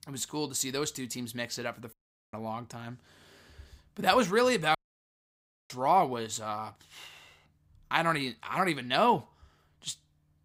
It was cool to see those two teams mix it up for the in a long time. But that was really about Raw was uh, I don't even I don't even know